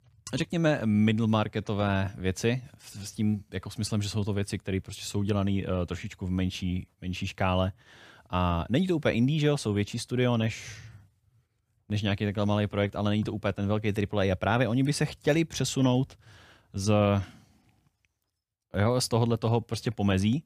řekněme, middle marketové věci, s tím jako smyslem, že jsou to věci, které prostě jsou dělané trošičku v menší, menší škále. A není to úplně indie, že jsou větší studio než, než nějaký takhle malý projekt, ale není to úplně ten velký AAA. A právě oni by se chtěli přesunout z, z tohohle toho prostě pomezí